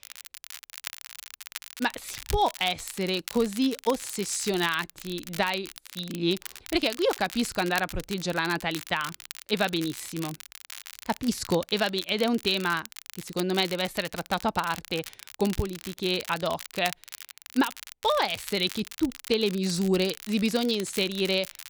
ma si può essere così ossessionati dai figli? Figli. Perché io capisco andare a proteggere la natalità e va benissimo. Capisco e va bene ed è un tema che secondo me deve essere trattato a parte con politiche ad hoc. Ma può essere che tutte le misure si bisogna inserire